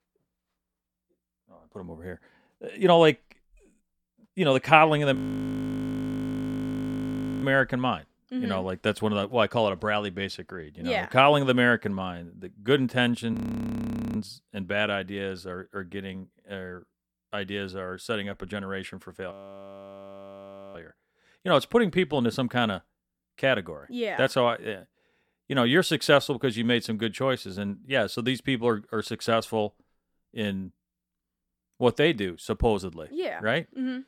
oh, put them over here you know like you know the coddling of the American mind mm-hmm. you know like that's one of the well I call it a Bradley basic read you know yeah. the coddling of the American mind the good intentions and bad ideas are, are getting or ideas are setting up a generation for failure you know it's putting people into some kind of category yeah that's how I yeah. you know you're successful because you made some good choices and yeah so these people are are successful in what they do, supposedly. Yeah. Right. Mm-hmm.